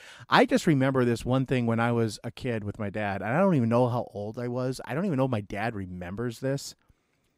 I just remember this one thing when I was a kid with my dad, and I don't even know how old I was. I don't even know if my dad remembers this,